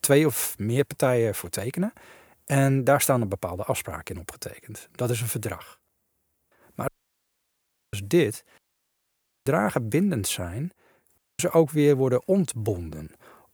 twee of meer partijen voor tekenen en daar staan een bepaalde afspraken in opgetekend. Dat is een verdrag. Maar het is dit: verdragen bindend zijn, kunnen ze ook weer worden ontbonden